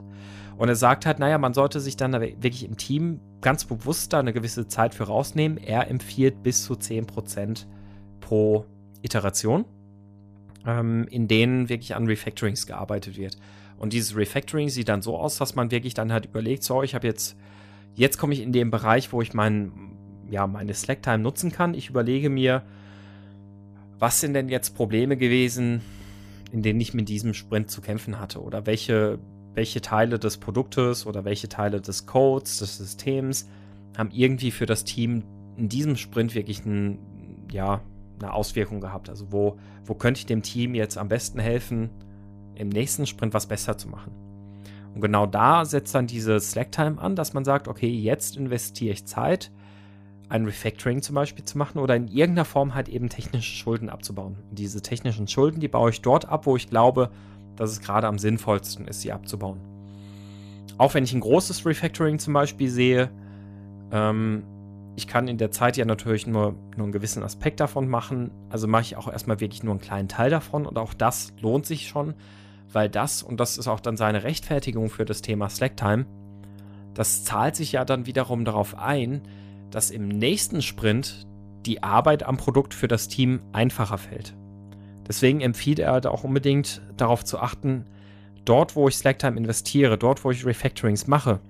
Und er sagt halt, naja, man sollte sich dann da wirklich im Team ganz bewusst da eine gewisse Zeit für rausnehmen. Er empfiehlt bis zu 10% pro Iteration in denen wirklich an Refactorings gearbeitet wird. Und dieses Refactoring sieht dann so aus, dass man wirklich dann halt überlegt, so ich habe jetzt, jetzt komme ich in den Bereich, wo ich mein ja, meine Slack-Time nutzen kann. Ich überlege mir, was sind denn jetzt Probleme gewesen, in denen ich mit diesem Sprint zu kämpfen hatte? Oder welche, welche Teile des Produktes oder welche Teile des Codes, des Systems haben irgendwie für das Team in diesem Sprint wirklich ein ja, eine Auswirkung gehabt. Also wo, wo könnte ich dem Team jetzt am besten helfen, im nächsten Sprint was besser zu machen? Und genau da setzt dann diese Slack-Time an, dass man sagt, okay, jetzt investiere ich Zeit, ein Refactoring zum Beispiel zu machen oder in irgendeiner Form halt eben technische Schulden abzubauen. Und diese technischen Schulden, die baue ich dort ab, wo ich glaube, dass es gerade am sinnvollsten ist, sie abzubauen. Auch wenn ich ein großes Refactoring zum Beispiel sehe, ähm, ich kann in der Zeit ja natürlich nur, nur einen gewissen Aspekt davon machen, also mache ich auch erstmal wirklich nur einen kleinen Teil davon und auch das lohnt sich schon, weil das, und das ist auch dann seine Rechtfertigung für das Thema Slacktime, das zahlt sich ja dann wiederum darauf ein, dass im nächsten Sprint die Arbeit am Produkt für das Team einfacher fällt. Deswegen empfiehlt er auch unbedingt darauf zu achten, dort wo ich Slacktime investiere, dort wo ich Refactorings mache,